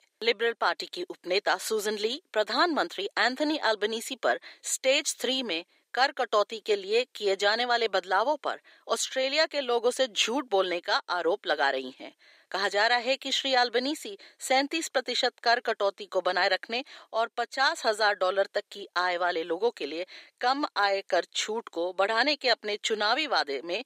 Liberal party की उपनेता सुजन ली प्रधानमंत्री एंथनी अल्बेसी पर स्टेज थ्री में कर कटौती के लिए किए जाने वाले बदलावों पर ऑस्ट्रेलिया के लोगों से झूठ बोलने का आरोप लगा रही हैं। कहा जा रहा है कि श्री अल्बनीसी सैतीस प्रतिशत कर कटौती को बनाए रखने और पचास हजार डॉलर तक की आय वाले लोगों के लिए कम आय कर छूट को बढ़ाने के अपने चुनावी वादे में